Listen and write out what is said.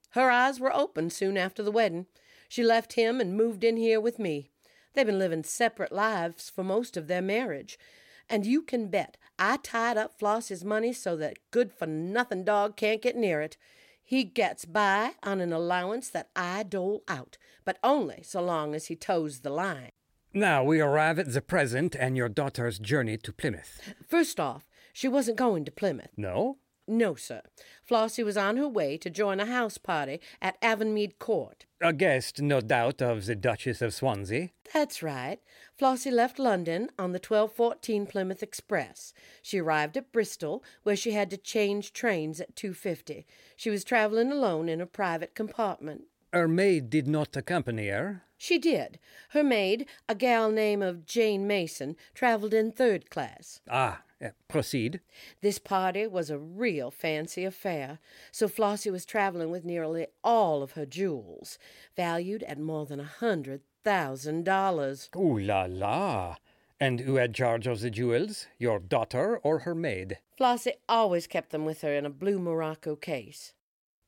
her eyes were open soon after the wedding. She left him and moved in here with me they've been living separate lives for most of their marriage and you can bet i tied up floss's money so that good for nothing dog can't get near it he gets by on an allowance that i dole out but only so long as he toes the line now we arrive at the present and your daughter's journey to plymouth first off she wasn't going to plymouth no no, sir. Flossie was on her way to join a house party at Avonmead Court, a guest, no doubt, of the Duchess of Swansea. That's right. Flossie left London on the 12:14 Plymouth Express. She arrived at Bristol, where she had to change trains at 2:50. She was travelling alone in a private compartment her maid did not accompany her. she did her maid a gal name of jane mason traveled in third class ah proceed. this party was a real fancy affair so flossie was traveling with nearly all of her jewels valued at more than a hundred thousand dollars Ooh la la and who had charge of the jewels your daughter or her maid flossie always kept them with her in a blue morocco case.